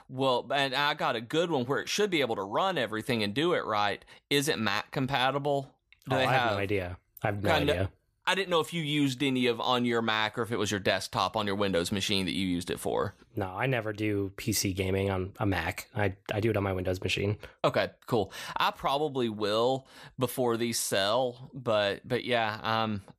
well and i got a good one where it should be able to run everything and do it right is it mac compatible do they oh, i have, have no idea i have no kinda, idea I didn't know if you used any of on your Mac or if it was your desktop on your Windows machine that you used it for. No, I never do PC gaming on a Mac. I, I do it on my Windows machine. OK, cool. I probably will before these sell. But but yeah, um,